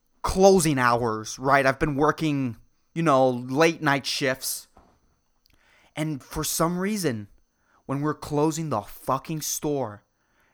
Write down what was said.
closing hours, right? I've been working, you know, late night shifts. And for some reason, when we're closing the fucking store,